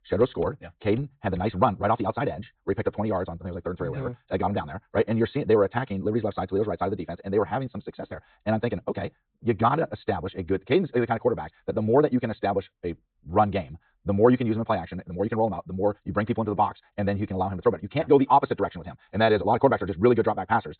Shedros scored. Yeah. Caden had the nice run right off the outside edge, where he picked up 20 yards on, I think it was like third and three mm-hmm. or whatever. That got him down there, right? And you're seeing they were attacking Liberty's left side, Toledo's right side of the defense, and they were having some success there. And I'm thinking, okay. You gotta establish a good. cadence, the kind of quarterback that the more that you can establish a run game, the more you can use him in play action, the more you can roll him out, the more you bring people into the box, and then you can allow him to throw better. You can't yeah. go the opposite direction with him, and that is a lot of quarterbacks are just really good drop back passers,